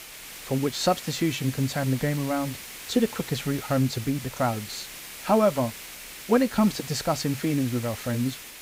from which substitution can turn the game around to the quickest route home to beat the crowds. However, when it comes to discussing feelings with our friends,